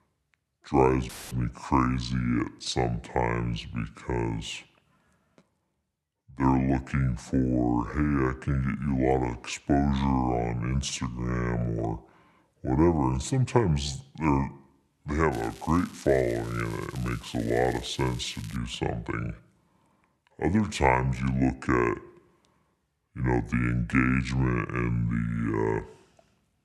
drives me crazy at sometimes because they're looking for, hey, I can get you a lot of exposure on Instagram or whatever. And sometimes they are they have a great following and it makes a lot of sense to do something. Other times, you look at, you know, the engagement and the, uh,